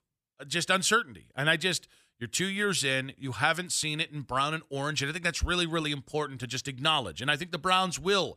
just uncertainty, and I just. You're two years in. You haven't seen it in brown and orange. And I think that's really, really important to just acknowledge. And I think the Browns will,